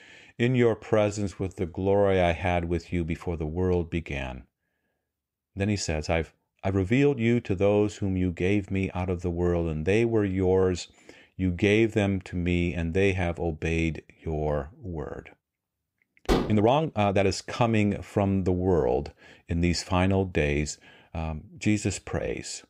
in your presence with the glory I had with you before the world began. Then he says, I've, I've revealed you to those whom you gave me out of the world, and they were yours. You gave them to me, and they have obeyed your word. In the wrong uh, that is coming from the world in these final days, um, Jesus prays.